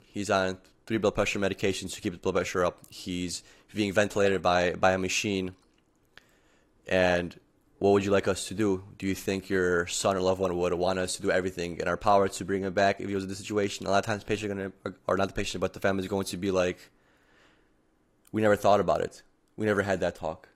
He's on." Three blood pressure medications to keep his blood pressure up. He's being ventilated by by a machine. And what would you like us to do? Do you think your son or loved one would want us to do everything in our power to bring him back? If he was in this situation, a lot of times, the patient are gonna are not the patient, but the family is going to be like. We never thought about it. We never had that talk,